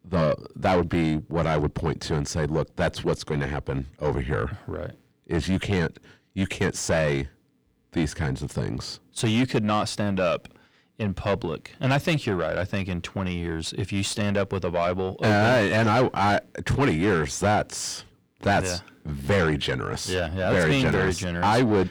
the that would be what I would point to and say, look, that's what's going to happen over here. Right. Is you can't you can't say these kinds of things. So you could not stand up in public. And I think you're right. I think in 20 years, if you stand up with a Bible, oh, uh, and I, I 20 years, that's that's yeah. very generous. Yeah, yeah, that's very, being generous. very generous. I would.